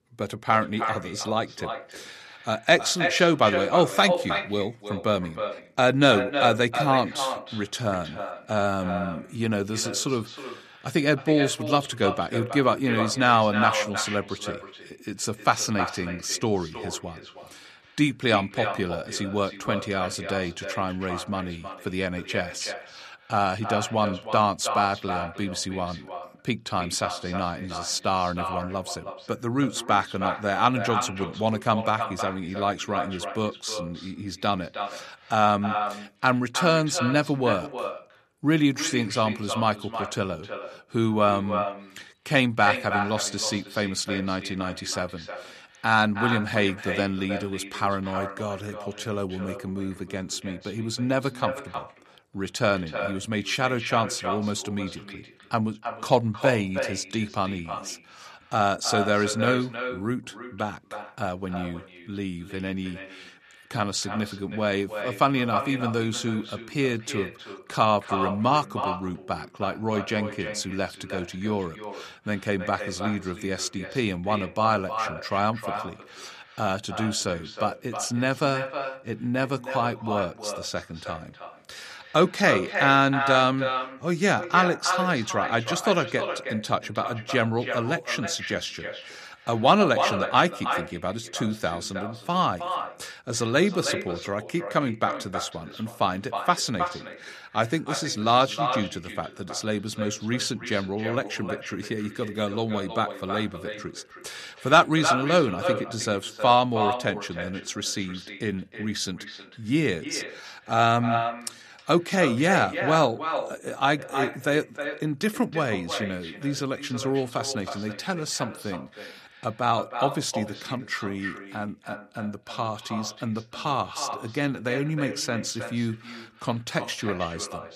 But apparently others liked him. Uh, excellent show, by the way, oh thank you, will from birmingham uh, no, uh, they can 't return um, you know there's a sort of i think Ed balls would love to go back. He would give up you know he 's now a national celebrity it 's a fascinating story his one deeply unpopular as he worked twenty hours a day to try and raise money for the NHS uh, he does one dance badly on BBC one. Peak time Saturday night, and he's a star, and everyone loves him. But the roots back are not there. Alan Johnson wouldn't want to come back. He's having, he likes writing his books, and he, he's done it. Um, and returns never work. Really interesting example is Michael Portillo, who um, came back having lost his seat famously in 1997. And William Hague, the then leader, was paranoid God, hey, Portillo will make a move against me. But he was never comfortable. Returning, he was made shadow chancellor almost immediately, and was conveyed his deep unease. Uh, so there is no route back uh, when you leave in any kind of significant way. Uh, funnily enough, even those who appeared to have carved a remarkable route back, like Roy Jenkins, who left to go to Europe, and then came back as leader of the SDP and won a by-election triumphantly uh, to do so. But it's never, it never quite works the second time. Okay, and um, oh, yeah, Alex Hyde's right. I just thought I'd get in touch about a general election suggestion. Uh, one election that I keep thinking about is 2005. As a Labour supporter, I keep coming back to this one and find it fascinating. I think this is largely due to the fact that it's Labour's most recent general election victory. here. Yeah, you've got to go a long way back for Labour victories. For that reason alone, I think it deserves far more attention than it's received in recent years. Um, Okay. Yeah. Well, I they in different ways. You know, these elections are all fascinating. They tell us something about obviously the country and and the parties and the past. Again, they only make sense if you contextualise them.